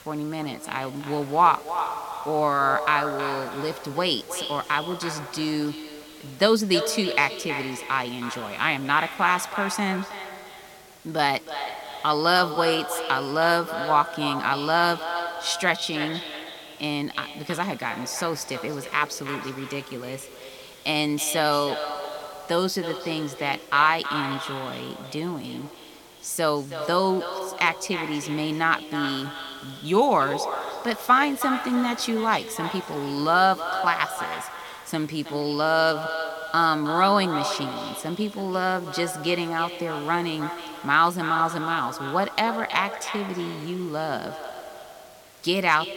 40 minutes? I will walk or I will lift weights or I will just do those are the two activities I enjoy. I am not a class person, but I love weights, I love walking, I love stretching and I... because I had gotten so stiff, it was absolutely ridiculous. And so those are the things that I enjoy doing. So, those activities may not be yours, but find something that you like. Some people love classes. Some people love um, rowing machines. Some people love just getting out there running miles and miles and miles. Whatever activity you love, get out